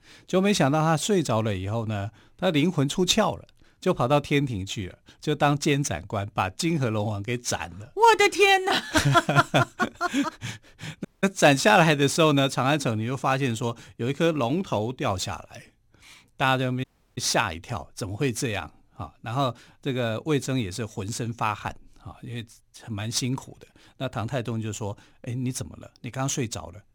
。就没想到他睡着了以后呢，他灵魂出窍了，就跑到天庭去了，就当监斩官，把金河龙王给斩了。我的天哪、啊！那斩下来的时候呢，长安城你就发现说，有一颗龙头掉下来，大家在那面吓一跳，怎么会这样啊？然后这个魏征也是浑身发汗。因为蛮辛苦的。那唐太宗就说：“哎、欸，你怎么了？你刚刚睡着